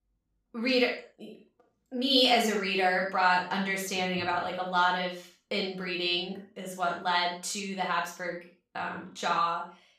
l- reader me as a reader brought understanding about like a lot of inbreeding is what led to the habsburg um, jaw